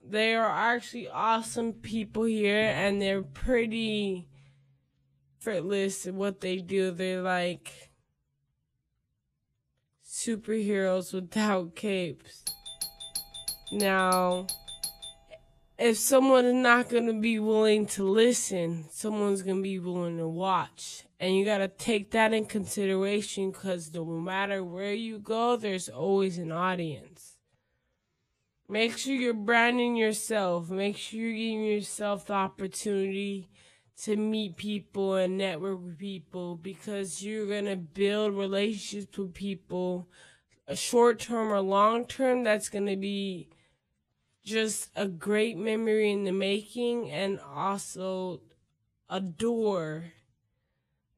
They are actually awesome people here, and they're pretty fretless at what they do. They're like superheroes without capes. Now, if someone is not going to be willing to listen, someone's going to be willing to watch. And you got to take that in consideration because no matter where you go, there's always an audience. Make sure you're branding yourself. Make sure you're giving yourself the opportunity to meet people and network with people because you're going to build relationships with people short-term or long-term. That's going to be just a great memory in the making and also a door